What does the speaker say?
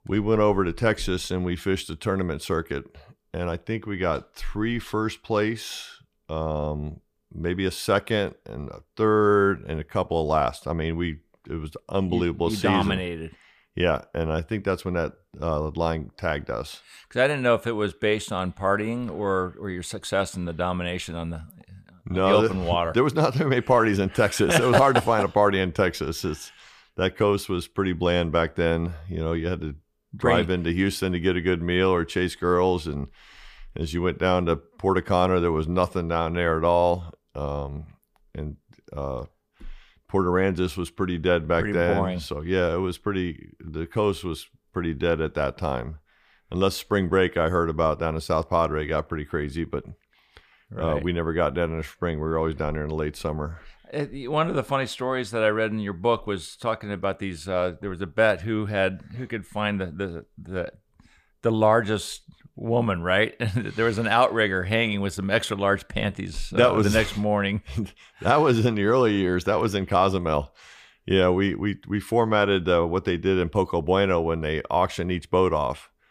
we went over to Texas and we fished the tournament circuit, and I think we got three first place. Um, maybe a second and a third, and a couple of last. I mean, we it was an unbelievable. You, you season. Dominated, yeah. And I think that's when that uh, line tagged us because I didn't know if it was based on partying or or your success in the domination on the, on no, the open water. There, there was not too many parties in Texas. It was hard to find a party in Texas. It's, that coast was pretty bland back then. You know, you had to drive Great. into Houston to get a good meal or chase girls and as you went down to port O'Connor, there was nothing down there at all um, and uh, port aransas was pretty dead back pretty then boring. so yeah it was pretty the coast was pretty dead at that time unless spring break i heard about down in south padre it got pretty crazy but uh, right. we never got down in the spring we were always down there in the late summer it, one of the funny stories that i read in your book was talking about these uh, there was a bet who had who could find the, the, the, the largest woman right there was an outrigger hanging with some extra large panties uh, that was the next morning that was in the early years that was in cozumel yeah we we we formatted uh, what they did in poco bueno when they auctioned each boat off